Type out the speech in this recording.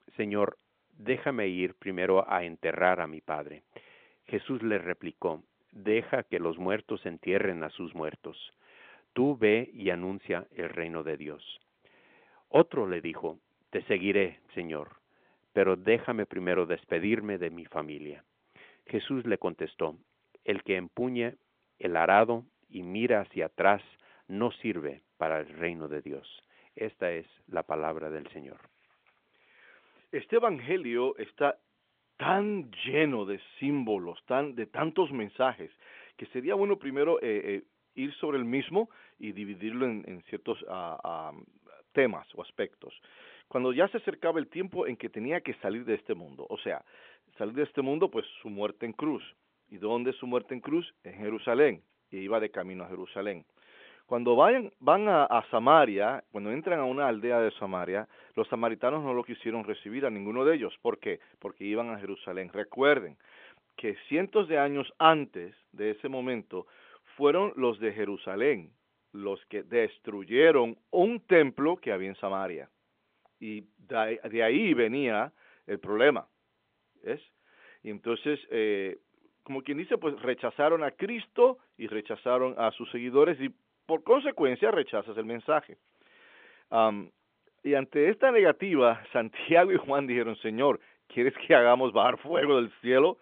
señor déjame ir primero a enterrar a mi padre Jesús le replicó deja que los muertos entierren a sus muertos tú ve y anuncia el reino de Dios otro le dijo te seguiré señor pero déjame primero despedirme de mi familia Jesús le contestó: El que empuñe el arado y mira hacia atrás no sirve para el reino de Dios. Esta es la palabra del Señor. Este evangelio está tan lleno de símbolos, tan de tantos mensajes, que sería bueno primero. Eh, eh, ir sobre el mismo y dividirlo en, en ciertos uh, uh, temas o aspectos. Cuando ya se acercaba el tiempo en que tenía que salir de este mundo, o sea, salir de este mundo, pues su muerte en cruz. ¿Y dónde es su muerte en cruz? En Jerusalén. Y iba de camino a Jerusalén. Cuando vayan, van a, a Samaria, cuando entran a una aldea de Samaria, los samaritanos no lo quisieron recibir a ninguno de ellos. ¿Por qué? Porque iban a Jerusalén. Recuerden que cientos de años antes de ese momento, fueron los de Jerusalén los que destruyeron un templo que había en Samaria. Y de ahí venía el problema. ¿Ves? Y entonces, eh, como quien dice, pues rechazaron a Cristo y rechazaron a sus seguidores. Y por consecuencia, rechazas el mensaje. Um, y ante esta negativa, Santiago y Juan dijeron, Señor. Quieres que hagamos bajar fuego del cielo